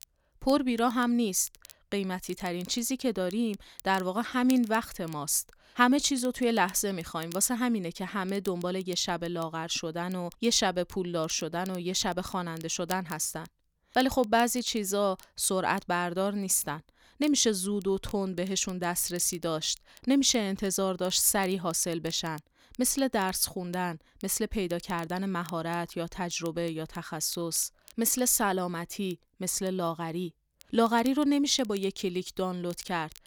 پر بیرا هم نیست. قیمتی ترین چیزی که داریم در واقع همین وقت ماست. همه چیزو توی لحظه میخوایم واسه همینه که همه دنبال یه شب لاغر شدن و یه شب پولدار شدن و یه شب خواننده شدن هستن. ولی خب بعضی چیزا سرعت بردار نیستن نمیشه زود و تند بهشون دسترسی داشت نمیشه انتظار داشت سری حاصل بشن مثل درس خوندن مثل پیدا کردن مهارت یا تجربه یا تخصص مثل سلامتی مثل لاغری لاغری رو نمیشه با یک کلیک دانلود کرد